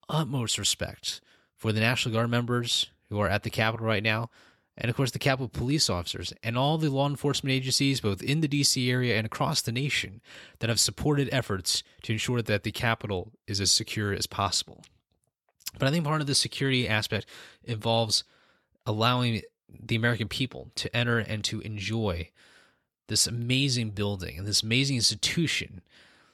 utmost respect for the National Guard members who are at the Capitol right now and, of course, the Capitol Police officers and all the law enforcement agencies both in the D.C. area and across the nation that have supported efforts to ensure that the Capitol is as secure as possible. But I think part of the security aspect involves allowing the American people to enter and to enjoy this amazing building and this amazing institution,